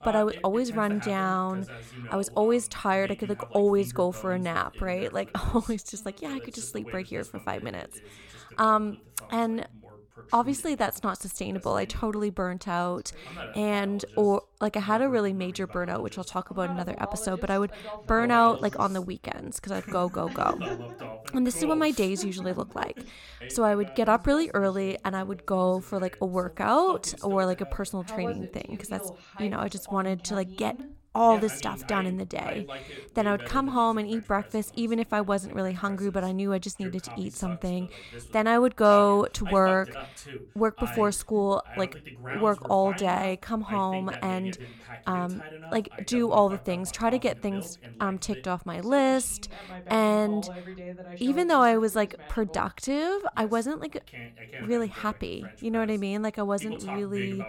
but i was always run down i was always tired i could like always go for a nap right like always just like yeah i could just sleep right here for five minutes um and Obviously, that's not sustainable. I totally burnt out, and or like I had a really major burnout, which I'll talk about in another episode. But I would burn out like on the weekends because I'd go, go, go, and this is what my days usually look like. So I would get up really early and I would go for like a workout or like a personal training thing because that's you know I just wanted to like get. All this stuff done in the day. Then I would come home and eat breakfast, even if I wasn't really hungry, but I knew I just needed to eat something. Then I would go to work, work before school, like work all day, come home and um, like do all the things, try to get things um, ticked off my list. And even though I was like productive, I wasn't like really happy. You know what I mean? Like I wasn't really